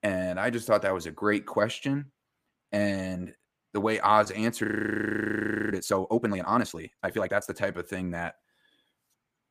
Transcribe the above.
And I just thought that was a great question. And the way Oz answered it so openly and honestly, I feel like that's the type of thing that